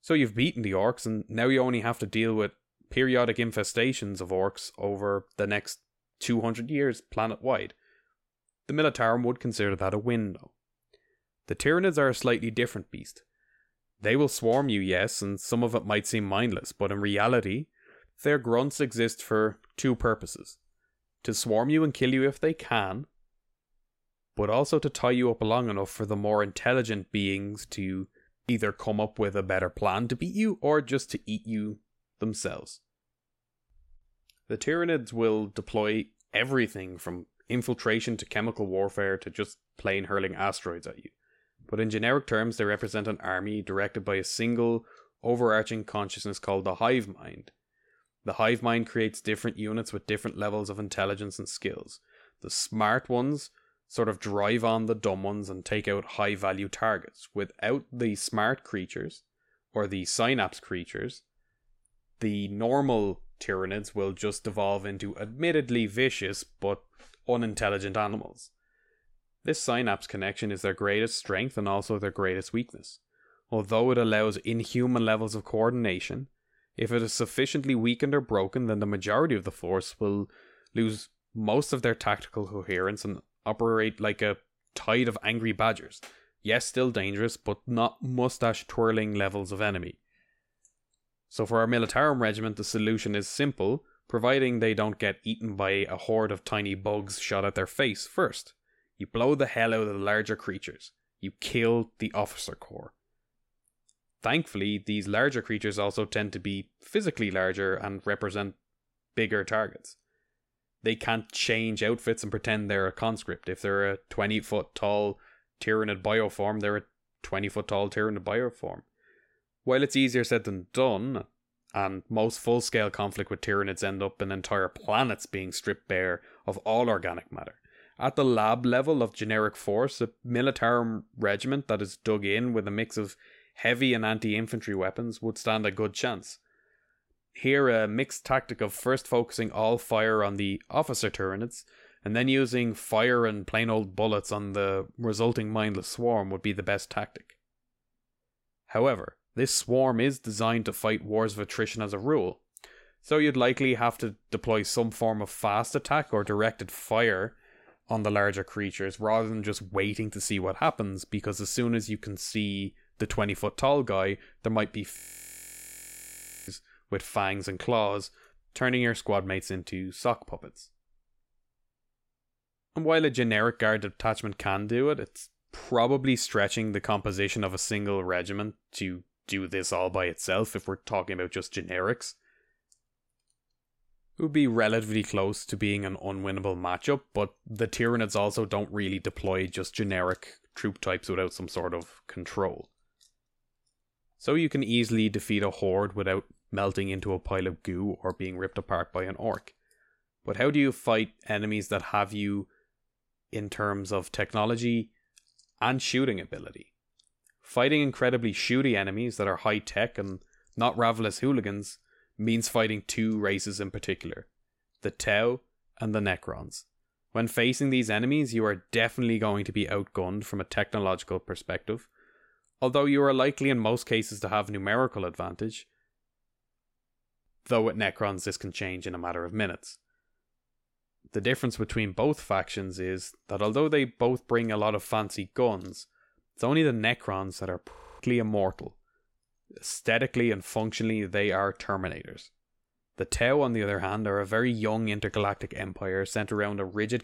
so you've beaten the orcs and now you only have to deal with Periodic infestations of orcs over the next 200 years planet-wide. The Militarum would consider that a win, The Tyranids are a slightly different beast. They will swarm you, yes, and some of it might seem mindless, but in reality, their grunts exist for two purposes. To swarm you and kill you if they can, but also to tie you up long enough for the more intelligent beings to either come up with a better plan to beat you or just to eat you themselves. The Tyranids will deploy everything from infiltration to chemical warfare to just plain hurling asteroids at you. But in generic terms, they represent an army directed by a single overarching consciousness called the Hive Mind. The Hive Mind creates different units with different levels of intelligence and skills. The smart ones sort of drive on the dumb ones and take out high-value targets. Without the smart creatures, or the synapse creatures, the normal tyrannids will just evolve into admittedly vicious but unintelligent animals this synapse connection is their greatest strength and also their greatest weakness although it allows inhuman levels of coordination if it is sufficiently weakened or broken then the majority of the force will lose most of their tactical coherence and operate like a tide of angry badgers yes still dangerous but not mustache twirling levels of enemy so, for our Militarum Regiment, the solution is simple, providing they don't get eaten by a horde of tiny bugs shot at their face. First, you blow the hell out of the larger creatures. You kill the officer corps. Thankfully, these larger creatures also tend to be physically larger and represent bigger targets. They can't change outfits and pretend they're a conscript. If they're a 20 foot tall Tyranid bioform, they're a 20 foot tall Tyranid bioform. While it's easier said than done, and most full scale conflict with tyrannids end up in entire planets being stripped bare of all organic matter, at the lab level of generic force, a military regiment that is dug in with a mix of heavy and anti infantry weapons would stand a good chance. Here, a mixed tactic of first focusing all fire on the officer tyrannids, and then using fire and plain old bullets on the resulting mindless swarm would be the best tactic. However, this swarm is designed to fight wars of attrition as a rule, so you'd likely have to deploy some form of fast attack or directed fire on the larger creatures rather than just waiting to see what happens. Because as soon as you can see the 20 foot tall guy, there might be 1500 guys with fangs and claws turning your squadmates into sock puppets. And while a generic guard detachment can do it, it's probably stretching the composition of a single regiment to. Do this all by itself if we're talking about just generics. It would be relatively close to being an unwinnable matchup, but the Tyranids also don't really deploy just generic troop types without some sort of control. So you can easily defeat a horde without melting into a pile of goo or being ripped apart by an orc. But how do you fight enemies that have you in terms of technology and shooting ability? Fighting incredibly shooty enemies that are high tech and not ravenous hooligans means fighting two races in particular, the Tau and the Necrons. When facing these enemies, you are definitely going to be outgunned from a technological perspective, although you are likely in most cases to have numerical advantage. Though at Necrons, this can change in a matter of minutes. The difference between both factions is that although they both bring a lot of fancy guns. It's only the necrons that are practically immortal aesthetically and functionally they are terminators the tau on the other hand are a very young intergalactic empire centred around a rigid